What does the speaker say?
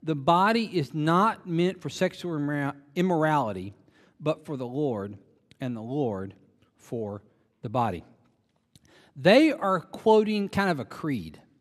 the body is not meant for sexual immorality but for the lord and the lord for the body they are quoting kind of a creed